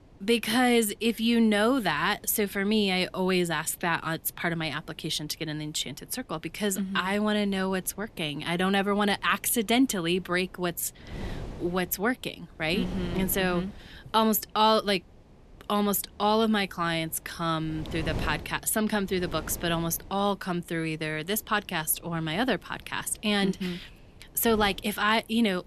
Because if you know that, so for me, I always ask that it's part of my application to get an enchanted circle because mm-hmm. I want to know what's working. I don't ever want to accidentally break what's. What's working right, mm-hmm, and so mm-hmm. almost all like almost all of my clients come through the podcast, some come through the books, but almost all come through either this podcast or my other podcast. And mm-hmm. so, like, if I, you know,